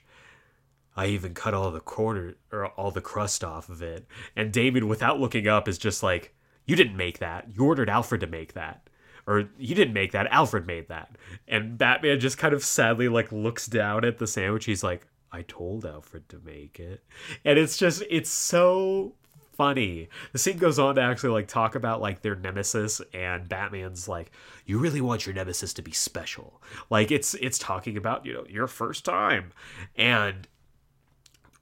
I even cut all the corner or all the crust off of it. And Damien, without looking up, is just like, You didn't make that. You ordered Alfred to make that. Or you didn't make that. Alfred made that. And Batman just kind of sadly like looks down at the sandwich. He's like I told Alfred to make it. And it's just it's so funny. The scene goes on to actually like talk about like their nemesis and Batman's like, you really want your nemesis to be special. Like it's it's talking about, you know, your first time. And